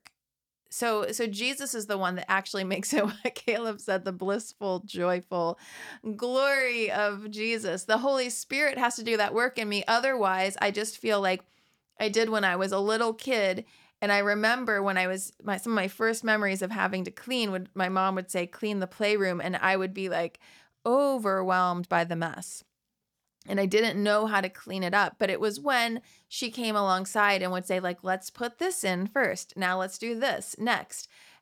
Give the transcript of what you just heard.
So, so Jesus is the one that actually makes it what Caleb said, the blissful, joyful, glory of Jesus. The Holy Spirit has to do that work in me. Otherwise, I just feel like I did when I was a little kid, and I remember when I was my, some of my first memories of having to clean would my mom would say clean the playroom. And I would be like overwhelmed by the mess and i didn't know how to clean it up but it was when she came alongside and would say like let's put this in first now let's do this next